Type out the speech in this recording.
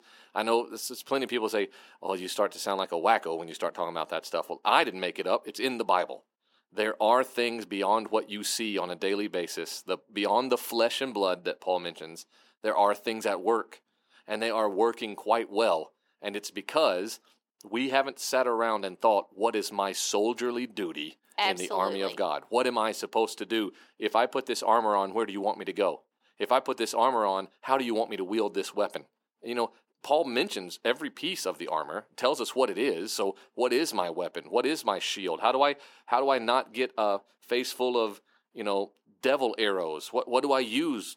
I know it's, it's plenty of people say, "Oh, you start to sound like a wacko when you start talking about that stuff." Well, I didn't make it up; it's in the Bible. There are things beyond what you see on a daily basis, the, beyond the flesh and blood that Paul mentions, there are things at work and they are working quite well. And it's because we haven't sat around and thought, what is my soldierly duty in Absolutely. the army of God? What am I supposed to do? If I put this armor on, where do you want me to go? If I put this armor on, how do you want me to wield this weapon? You know, Paul mentions every piece of the armor, tells us what it is. So what is my weapon? What is my shield? How do I how do I not get a face full of, you know, devil arrows? What what do I use